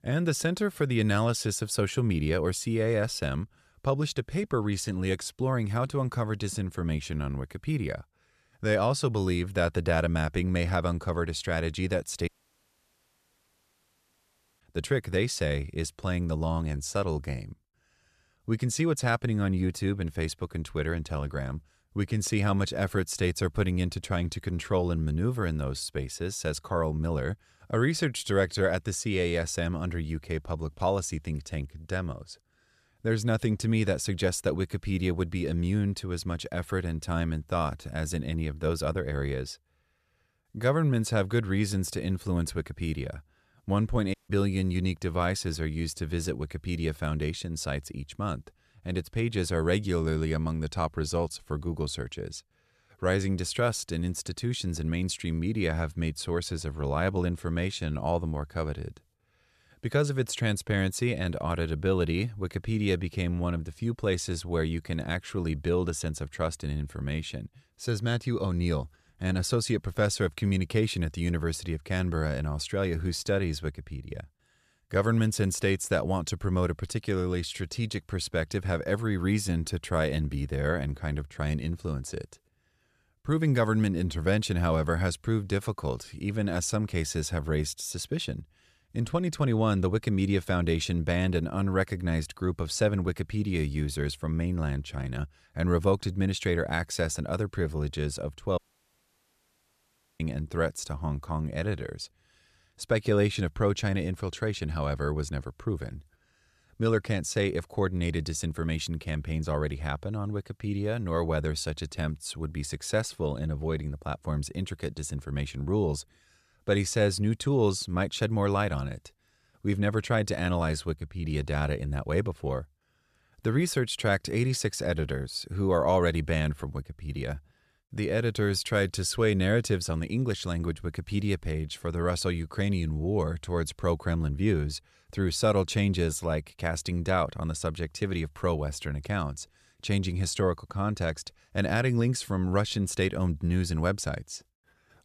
and the Center for the Analysis of Social Media, or CASM, published a paper recently exploring how to uncover disinformation on Wikipedia. They also believe that the data mapping may have uncovered a strategy that states The trick, they say, is playing the long and subtle game. We can see what's happening on YouTube and Facebook and Twitter and Telegram. We can see how much effort states are putting into trying to control and maneuver in those spaces, says Carl Miller, a research director at the CASM under UK public policy think tank Demos. There's nothing to me that suggests that Wikipedia would be immune to as much effort and time and thought as in any of those other areas. Governments have good reasons to influence Wikipedia. 1.8 billion unique devices are used to visit Wikipedia Foundation sites each month. And its pages are regularly among the top results for Google searches. Rising distrust in institutions and mainstream media have made sources of reliable information all the more coveted. Because of its transparency and auditability, Wikipedia became one of the few places where you can actually build a sense of trust in information, says Matthew O'Neill, an associate professor of communication at the University of Canberra in Australia who studies Wikipedia. Governments and states that want to promote a particularly strategic perspective have every reason to try and be there and kind of try and influence it. Proving government intervention, however, has proved difficult, even as some cases have raised suspicion. In 2021, the Wikimedia Foundation banned an unrecognized group of seven Wikipedia users from mainland China and revoked administrator access and other privileges of 12 doxing and threats to Hong Kong editors. Speculation of pro China infiltration, however, was never proven. Miller can't say if coordinated disinformation campaigns already happen on Wikipedia, nor whether such attempts would be successful in avoiding the platform's intricate disinformation rules, but he says new tools might shed more light on it. We've never tried to analyze Wikipedia data in that way before. The research tracked 86 editors who are already banned from Wikipedia. The editors tried to sway narratives on the English language Wikipedia page for the Russo Ukrainian War towards pro Kremlin views through subtle changes like casting doubt on the subjectivity of pro Western accounts, changing historical context, and adding links from Russian state owned news and websites.